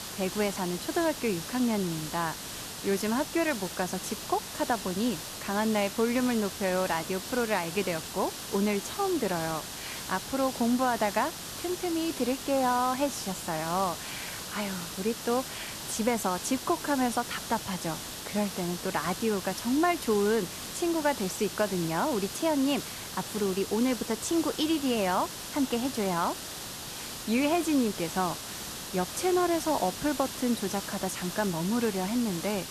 대구에 사는 초등학교 6학년입니다. 요즘 학교를 못 가서 집콕 하다 보니 강한 나의 볼륨을 높여요. 라디오 프로를 알게 되었고, 오늘 처음 들어요. 앞으로 공부하다가 틈틈이 들을게요. 해주셨어요. 아유, 우리 또 집에서 집콕 하면서 답답하죠? 그럴 때는 또 라디오가 정말 좋은 친구가 될수 있거든요. 우리 채연님, 앞으로 우리 오늘부터 친구 1일이에요. 함께 해줘요. 유혜진 님께서 옆 채널에서 어플 버튼 조작하다 잠깐 머무르려 했는데